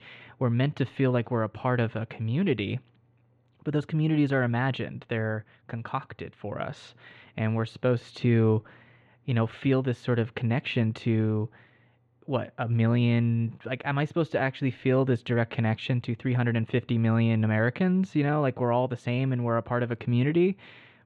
we're meant to feel like we're a part of a community but those communities are imagined; they're concocted for us, and we're supposed to, you know, feel this sort of connection to what a million. Like, am I supposed to actually feel this direct connection to 350 million Americans? You know, like we're all the same and we're a part of a community.